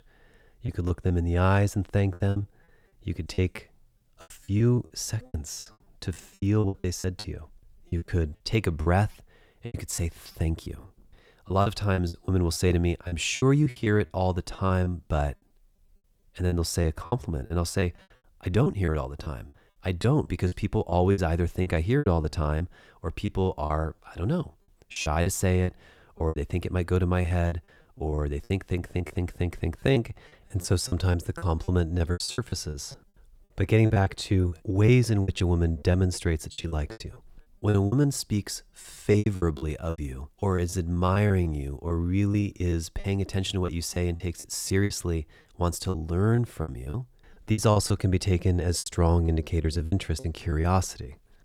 You could look them in the eyes and thank them. You could take a few seconds to feel what they said to you. You could take a breath and you could say, Thank you. A lot of times women will say to me, I'm sure you hear it all the time, but, and then they'll say a compliment and I'll say, I don't hear it all the time. I don't because people always either think I hear it all the time, or people are, I don't know, shy to say it, or they think it might go to my head, or they think, think, think, think, think, think, think, think. And so sometimes the compliment never surfaces. But getting back to ways in which a woman demonstrates that she likes you. When a woman speaks favorably of you, or is admiring you, or really is paying attention to what you say and takes it seriously, wants to learn from you. These also can be taken as strong indicators of interest and curiosity.